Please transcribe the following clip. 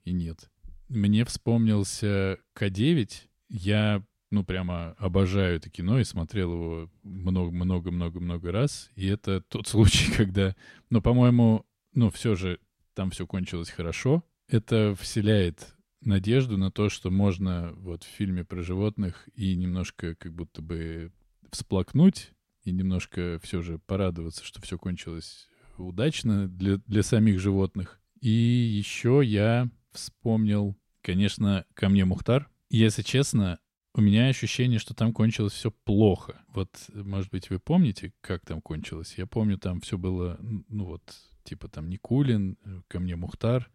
и нет. Мне вспомнился К9. Я, ну, прямо обожаю это кино и смотрел его много, много, много, много раз. И это тот случай, когда, но по-моему, ну все же там все кончилось хорошо. Это вселяет надежду на то, что можно вот в фильме про животных и немножко как будто бы всплакнуть и немножко все же порадоваться, что все кончилось удачно для, для самих животных. И еще я вспомнил. Конечно, ко мне Мухтар. Если честно, у меня ощущение, что там кончилось все плохо. Вот, может быть, вы помните, как там кончилось? Я помню, там все было, ну вот, типа там Никулин, ко мне Мухтар.